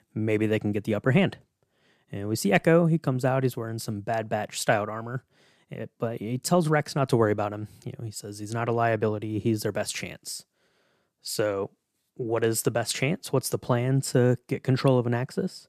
maybe they can get the upper hand and we see echo he comes out he's wearing some bad batch styled armor but he tells rex not to worry about him you know he says he's not a liability he's their best chance so what is the best chance what's the plan to get control of an axis